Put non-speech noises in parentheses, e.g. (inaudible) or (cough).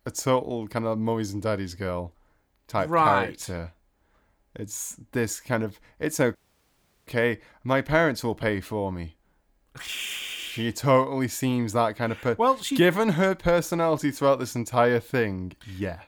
a total kind of Moes and Daddies girl type right. character. It's this kind of. It's okay. My parents will pay for me. (sighs) She totally seems that kind of person. Well, she- Given her personality throughout this entire thing,